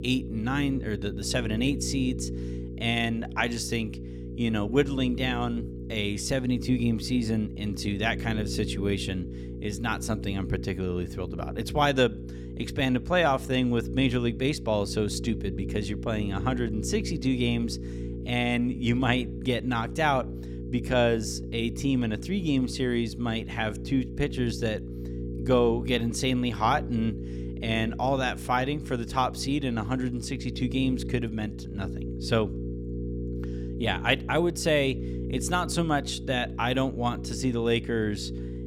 8 and 9 or the, the 7 and 8 seeds. And I just think, you know, whittling down a 72 game season into that kind of situation is not something I'm particularly thrilled about. It's why the expanded playoff thing with Major League Baseball is so stupid because you're playing 162 games and you might get knocked out because a team in a three game series might have two pitchers that go get insanely hot and and all that fighting for the top seed in 162 games could have meant nothing. So yeah, I, I would say it's not so much that I don't want to see the Lakers